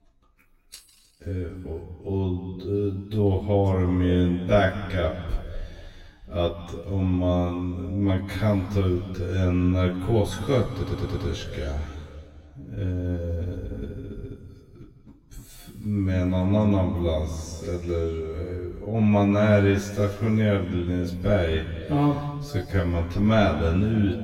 och, och då har de ju en backup att om man, man kan ta ut en narkossköterska eh, med en annan ambulans eller om man är i stationerad Lindsberg så kan man ta med den